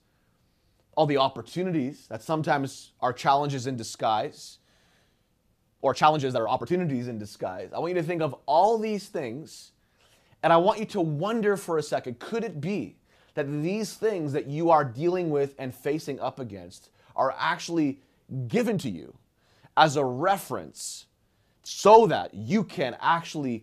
All the opportunities that sometimes are challenges in disguise, or challenges that are opportunities in disguise. I want you to think of all these things, and I want you to wonder for a second could it be that these things that you are dealing with and facing up against are actually given to you as a reference so that you can actually